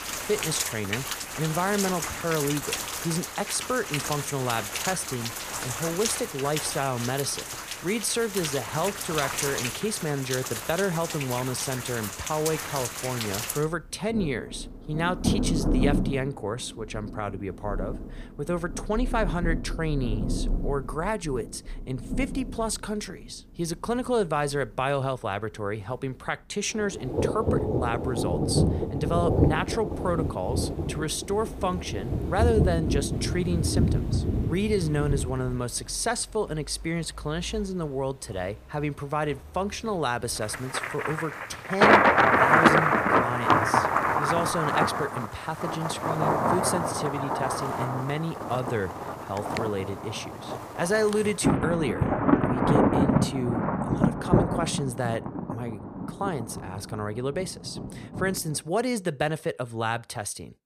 fitness trainer, and environmental paralegal. He's an expert in functional lab testing and holistic lifestyle medicine. Reed served as the health director and case manager at the Better Health and Wellness Center in Poway, California for over 10 years. He now teaches the FDN course, which I'm proud to be a part of, with over 2,500 trainees or graduates in 50 plus countries. He's a clinical advisor at BioHealth Laboratory, helping practitioners interpret lab results and develop natural protocols to restore function rather than just treating symptoms. Reed is known as one of the most successful and experienced clinicians in the world today, having provided functional lab assessments for over 10,000 clients. He's also an expert in pathogen screening, food sensitivity testing, and many other health related issues. As I alluded to earlier, we get into a lot of common questions that my clients ask on a regular basis. For instance, what is the benefit of lab testing?